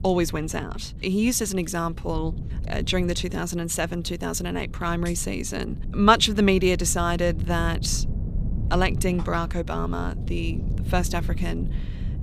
always wins out. He used as an example uh, during the 2007 2008 primary season, much of the media decided that electing Barack Obama, the first African